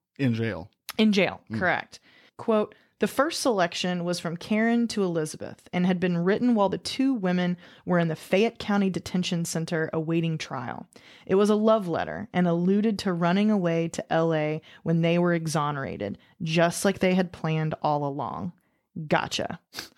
in jail. In jail, mm. correct quote. The first selection was from Karen to Elizabeth and had been written while the two women were in the Fayette County Detention Center awaiting trial. It was a love letter and alluded to running away to LA when they were exonerated, just like they had planned all along. Gotcha.